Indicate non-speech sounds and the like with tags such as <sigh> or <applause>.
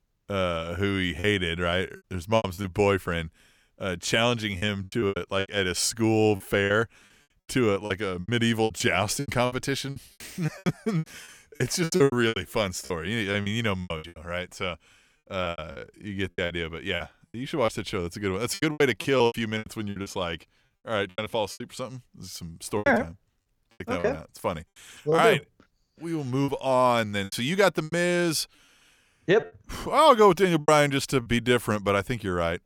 uh, who he hated. Right? His mom's new boyfriend. Uh, challenging him to a like at a school fair to a like a medieval jousting competition. <laughs> it's just a really fun story. I mean you know Mojo, right? So uh you get the idea. But yeah. You should watch that show. That's a good one. That's a good way to kill a few minutes when you're just like, all right, trying to fall asleep or something? This is some story right. time. Check that okay. one out. It's funny. We'll all right. It. We will move on then. So you got the Miz Yep. I'll go with Daniel Bryan just to be different, but I think you're right.